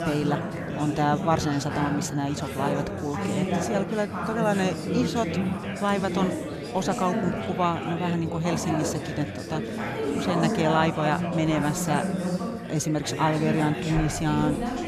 on tämä varsinainen satama, missä nämä isot laivat kulkevat. Siellä kyllä todella ne isot laivat on osa kaupunkikuvaa, no vähän niin kuin Helsingissäkin, että tota usein näkee laivoja menemässä esimerkiksi Algeriaan, Tunisiaan,